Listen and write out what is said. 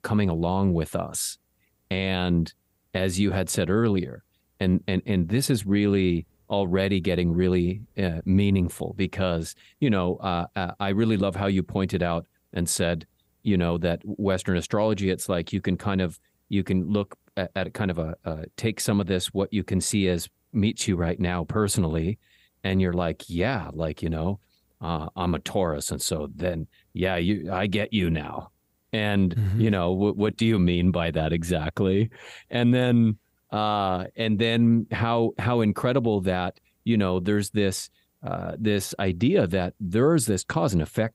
coming along with us, and as you had said earlier, and and and this is really. Already getting really uh, meaningful because you know uh, I really love how you pointed out and said you know that Western astrology it's like you can kind of you can look at, at kind of a uh, take some of this what you can see as meets you right now personally and you're like yeah like you know uh, I'm a Taurus and so then yeah you I get you now and mm-hmm. you know w- what do you mean by that exactly and then. Uh, and then how how incredible that you know there's this uh, this idea that there is this cause and